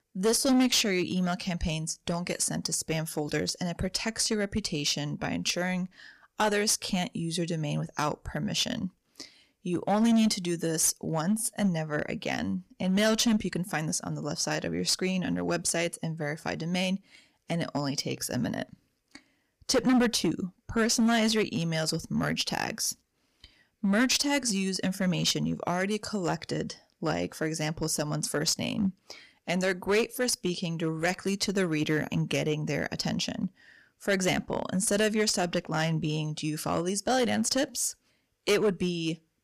This will make sure your email campaigns don't get sent to spam folders and it protects your reputation by ensuring others can't use your domain without permission. You only need to do this once and never again. In MailChimp, you can find this on the left side of your screen under websites and verify domain, and it only takes a minute. Tip number two personalize your emails with merge tags. Merge tags use information you've already collected, like, for example, someone's first name, and they're great for speaking directly to the reader and getting their attention. For example, instead of your subject line being, Do you follow these belly dance tips? it would be,